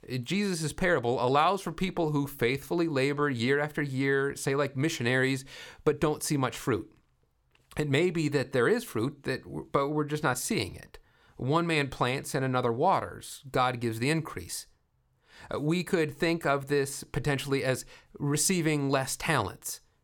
Jesus' parable allows for people who faithfully labor year after year, say like missionaries, but don't see much fruit. It may be that there is fruit that we're, but we're just not seeing it. One man plants and another waters. God gives the increase. Uh, we could think of this potentially as receiving less talents.